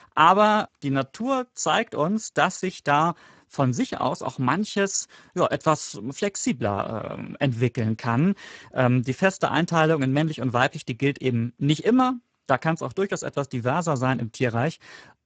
Aber die Natur zeigt uns, dass sich da von sich aus auch manches ja, etwas flexibler äh, entwickeln kann. Ähm, die feste Einteilung in männlich und weiblich, die gilt eben nicht immer. Da kann es auch durchaus etwas diverser sein im Tierreich.